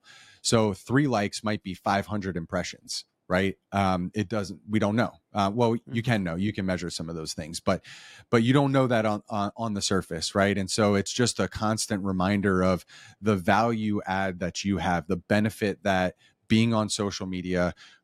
So 3 likes might be 500 impressions. Right. Um, it doesn't. We don't know. Uh, well, mm-hmm. you can know. You can measure some of those things, but, but you don't know that on, on on the surface, right? And so it's just a constant reminder of the value add that you have, the benefit that being on social media,